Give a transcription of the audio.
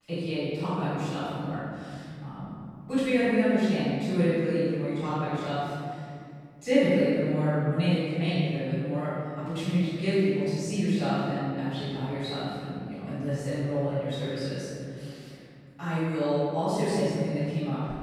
AKA talk about your stuff more, um, which we we understand intuitively, the more you talk about your stuff, Typically, the more money that you can make, the, the more opportunities you give people to see your stuff and actually buy your stuff and you know enlist and enroll in your services. I will also say something that came up